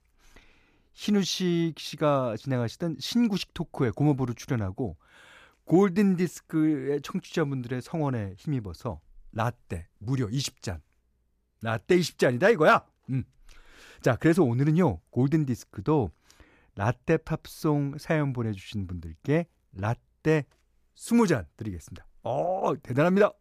신우식 씨가 진행하시던 신구식 토크에 고모부로 출연하고 골든디스크의 청취자분들의 성원에 힘입어서 라떼 무려 20잔. 라떼 20잔이다, 이거야. 음. 자 그래서 오늘은요. 골든디스크도 라떼 팝송 사연 보내주신 분들께 라떼 20잔 드리겠습니다. 어, 대단합니다.